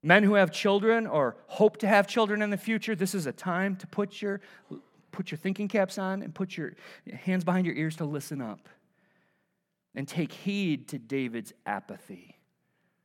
Men who have children or hope to have children in the future, this is a time to put your, put your thinking caps on and put your hands behind your ears to listen up and take heed to David's apathy.